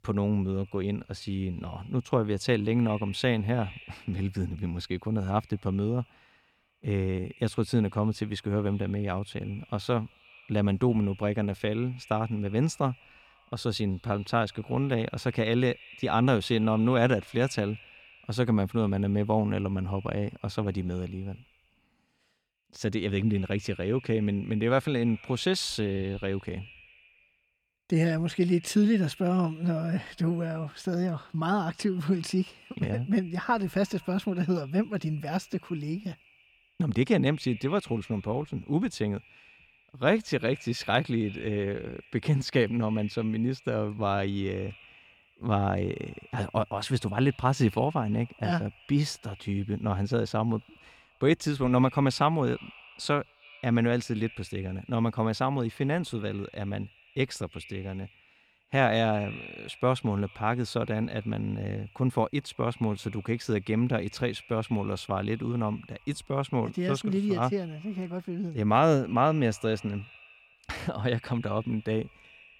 på nogle møder gå ind og sige, nå, nu tror jeg, vi har talt længe nok om sagen her. Velvidende, vi måske kun havde haft et par møder. Øh, jeg tror, tiden er kommet til, at vi skal høre, hvem der er med i aftalen. Og så lader man domino-brikkerne falde, starten med venstre, og så sin parlamentariske grundlag, og så kan alle de andre jo se, nå, nu er der et flertal, og så kan man finde ud af, at man er med vognen, eller man hopper af, og så var de med alligevel. Så det, jeg ved ikke, om det er en rigtig revkage, men, men det er i hvert fald en proces øh, det er jeg måske lidt tidligt at spørge om, når du er jo stadig meget aktiv i politik. Ja. Men jeg har det faste spørgsmål, der hedder, hvem var din værste kollega? Nå, men det kan jeg nemt sige, det var Troels Lund Poulsen, ubetinget. Rigtig, rigtig skrækkeligt øh, bekendtskab, når man som minister var i... Øh, var i altså, også hvis du var lidt presset i forvejen, ikke? Altså, ja. bistertype, når han sad i samråd. På et tidspunkt, når man kommer i samråd, så er man jo altid lidt på stikkerne. Når man kommer i samråd i finansudvalget, er man ekstra på stikkerne. Her er spørgsmålene pakket sådan, at man øh, kun får et spørgsmål, så du kan ikke sidde og gemme dig i tre spørgsmål og svare lidt udenom. Der er et spørgsmål, ja, det er så skal du svare. Det kan jeg godt finde Det er meget, meget mere stressende. og jeg kom derop en dag,